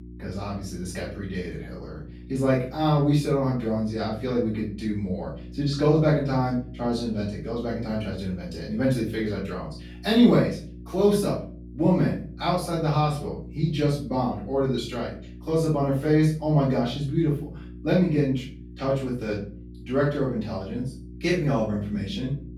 obviously this guy predated Hitler, he's like, ah, oh, we still don't have drones yet. I feel like we could do more. So he just goes back in time, tries to invent it, goes back in time, tries to invent it, and eventually figures out drones. Anyways, close up woman outside the hospital. He just bombed, ordered the strike. Close up on her face. Oh my gosh, she's beautiful. Let me get in t- touch with the director of intelligence, get me all of her information.